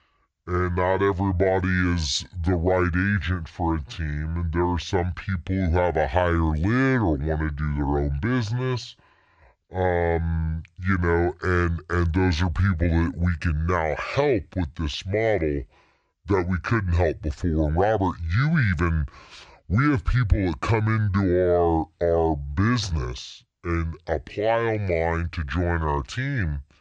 and not everybody is the right agent for a team and there are some people who have a higher lid or want to do their own business um you know and and those are people that we can now help with this model that we couldn't help before and robert you even we have people that come into our our business and apply online to join our team